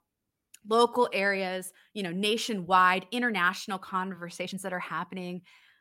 local areas you know nationwide international conversations that are happening